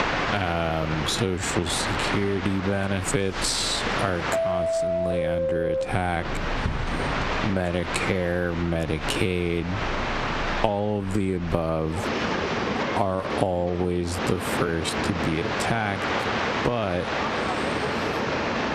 um, social security benefits are constantly under attack. Medicare, Medicaid, all of the above are always the first to be attacked. But